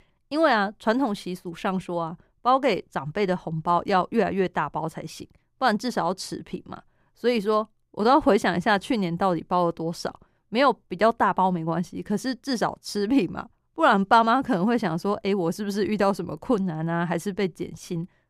因为啊，传统习俗上说啊，包给长辈的红包要越来越大包才行，不然至少持平嘛。所以说，我都要回想一下去年到底包了多少。没有比较大包没关系，可是至少持平嘛，不然爸妈可能会想说：“哎，我是不是遇到什么困难啊？还是被减薪？